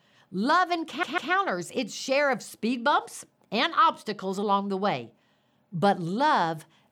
love encounters its share of speed bumps and obstacles along the way but love